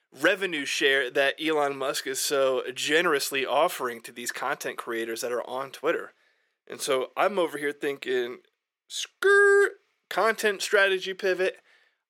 Revenue share that Elon Musk is so generously offering to these content creators that are on Twitter. And so I'm over here thinking, skirt, content strategy pivot.